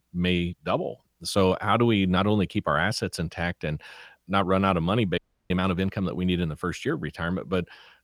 may double. So how do we not only keep our assets intact and not run out of money based the amount of income that we need in the first year of retirement, but